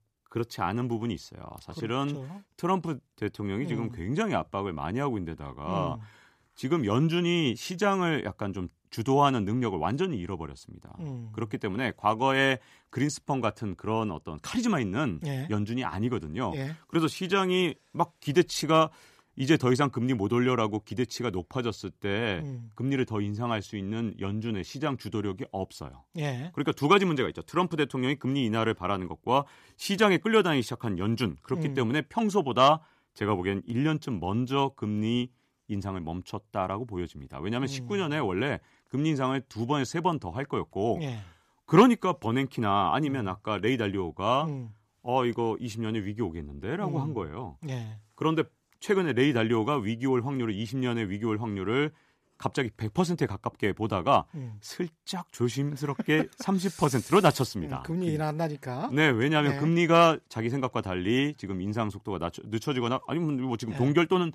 그렇지 않은 부분이 있어요. 사실은 그렇죠. 트럼프 대통령이 예. 지금 굉장히 압박을 많이 하고 있는데다가 음. 지금 연준이 시장을 약간 좀 주도하는 능력을 완전히 잃어버렸습니다. 음. 그렇기 때문에 과거의 그린스펀 같은 그런 어떤 카리즈마 있는 예. 연준이 아니거든요. 예. 그래서 시장이 막 기대치가 이제 더 이상 금리 못 올려라고 기대치가 높아졌을 때 음. 금리를 더 인상할 수 있는 연준의 시장 주도력이 없어요. 예. 그러니까 두 가지 문제가 있죠. 트럼프 대통령이 금리 인하를 바라는 것과 시장에 끌려다니기 시작한 연준. 그렇기 음. 때문에 평소보다 제가 보기엔 1 년쯤 먼저 금리 인상을 멈췄다라고 보여집니다. 왜냐하면 음. 19년에 원래 금리 인상을 두 번에 세번더할 거였고, 예. 그러니까 버냉키나 아니면 아까 레이달리오가 음. 어 이거 20년에 위기 오겠는데라고 음. 한 거예요. 예. 그런데 최근에 레이달리오가 위기올 확률을 20년의 위기올 확률을 갑자기 100%에 가깝게 보다가 슬쩍 조심스럽게 30%로 낮췄습니다. 금리 인하한다니까. 네. 왜냐하면 네. 금리가 자기 생각과 달리 지금 인상 속도가 낮춰 늦춰지거나 아니면 뭐 지금 네. 동결 또는